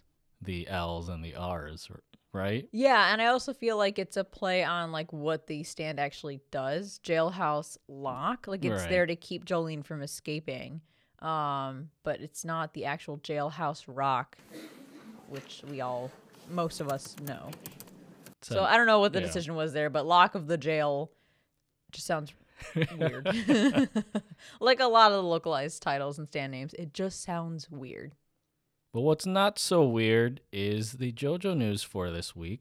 the L's and the R's, right? Yeah, and I also feel like it's a play on like what the stand actually does. Jailhouse lock, like it's right. there to keep Jolene from escaping, um, but it's not the actual jailhouse rock, which we all, most of us, know. So, so, I don't know what the yeah. decision was there, but Lock of the Jail just sounds weird. like a lot of the localized titles and stand names, it just sounds weird. But what's not so weird is the JoJo news for this